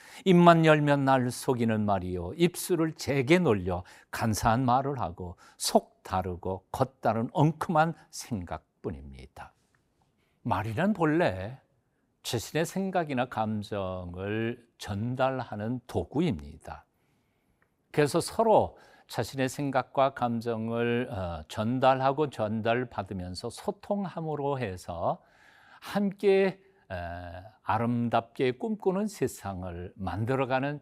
입만 열면 날 속이는 말이요. 입술을 제게 놀려 간사한 말을 하고 속 다르고 겉 다른 엉큼한 생각뿐입니다. 말이란 본래 자신의 생각이나 감정을 전달하는 도구입니다. 그래서 서로 자신의 생각과 감정을 전달하고 전달받으면서 소통함으로 해서 함께 아름답게 꿈꾸는 세상을 만들어가는